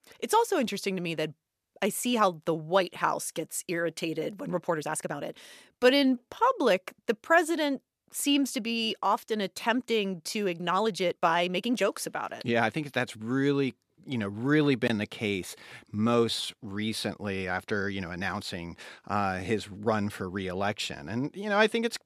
It's also interesting to me that I see how the White House gets irritated when reporters ask about it, but in public, the president seems to be often attempting to acknowledge it by making jokes about it. Yeah, I think that's really you know, really been the case most recently after, you know, announcing uh, his run for reelection. And, you know, I think it's